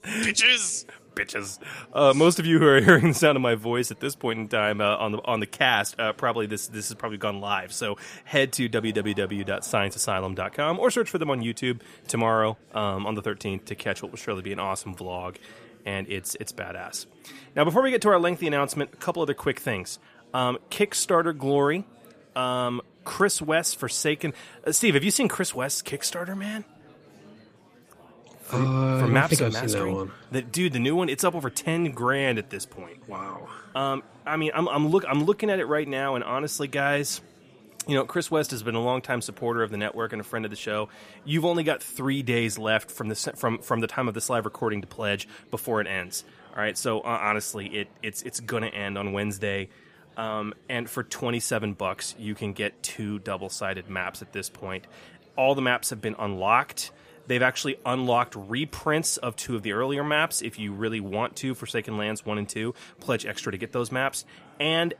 Bitches bitches uh, most of you who are hearing the sound of my voice at this point in time uh, on the on the cast uh, probably this this has probably gone live so head to www.scienceasylum.com or search for them on youtube tomorrow um on the 13th to catch what will surely be an awesome vlog and it's it's badass now before we get to our lengthy announcement a couple other quick things um kickstarter glory um chris west forsaken uh, steve have you seen chris west's kickstarter man for uh, maps, and that one. The, dude, the new one, it's up over 10 grand at this point. Wow. Um I mean, I'm I'm look I'm looking at it right now and honestly, guys, you know, Chris West has been a long-time supporter of the network and a friend of the show. You've only got 3 days left from the from from the time of this live recording to pledge before it ends. All right. So uh, honestly, it it's it's going to end on Wednesday. Um and for 27 bucks, you can get two double-sided maps at this point. All the maps have been unlocked. They've actually unlocked reprints of two of the earlier maps. If you really want to, Forsaken Lands 1 and 2, pledge extra to get those maps. And